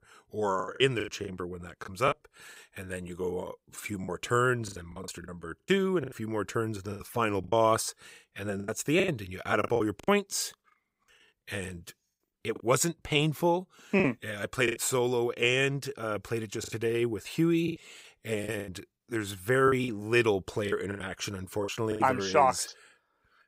or are in their chamber when that comes up. And then you go a few more turns and then monster number two and a few more turns and then the final boss. And then that's the end. And you add up all your points and. It wasn't painful. Hmm. I played it solo and uh, played it just today with Huey. And there's very little player interaction, unfortunately. I'm there shocked. Is.